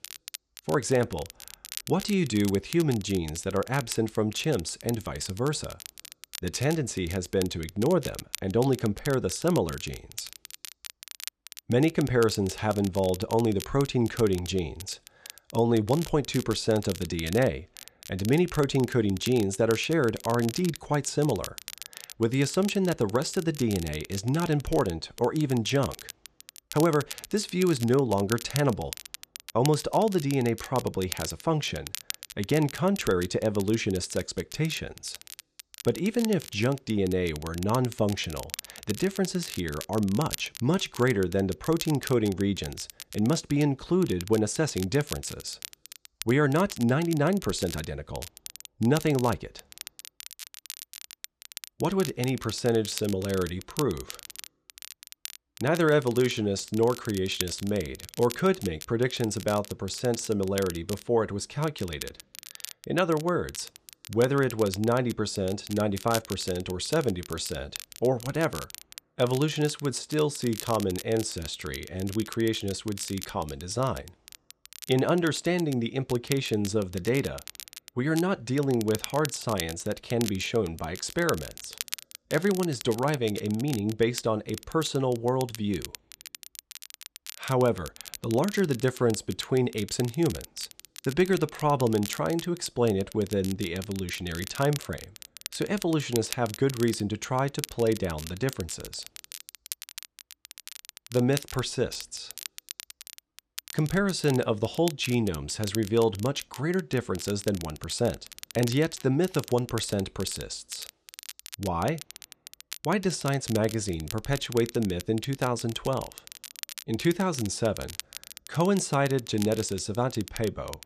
For example, what do you do with human genes that are absent from chimps and vice versa? The tendency has been to ignore them and only compare the similar genes. Many comparisons have involved only the protein coding genes. Only 1.2% of the DNA, and many protein coding genes that are shared are indeed quite similar, with the assumption that the rest of the DNA is not important or even junk. However, this view is no longer tenable. Almost all the DNA probably has a function, again, contrary to evolutionists' expectations. But even if junk DNA were non functional, the differences here are much, much greater than the protein coding regions and must be included when assessing differences. We are not 99% identical, nothing like it. What would any percentage similarity prove? Neither evolutionists nor creationists made or could make predictions about the percent similarity before it was calculated. In other words, whether it was 90%, 95%, or 70%, or whatever, evolutionists would still see common ancestry and we creationists would see common design. In understanding the implications of the data, we are not dealing with hard science that can be shown by experiments. Everyone is deriving a meaning based on a personal worldview. However, the larger the difference between apes and humans, the bigger the problem in trying to explain it within the evolutionary time frame so evolutionists have good reason to try to play down the differences the myth persists comparison of the whole genomes has revealed much greater differences than 1% and yet the myth of 1% persists why why does science magazine perpetuate the myth in 2012 in 2007 coincided geneticist of Antipabo